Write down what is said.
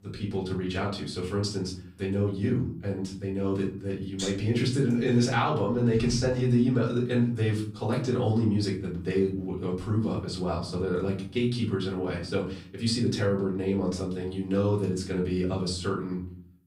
the people to reach out to so for instance they know you and they know that that you might be interested in, in this album and they can send you the email and they've collected only music that they w- approve of as well so they're like gatekeepers in a way so if you see the terrorbird name on something you know that it's going to be of a certain